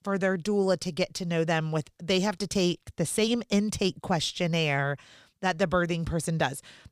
for their doula to get to know them. With they have to take the same intake questionnaire that the birthing person does.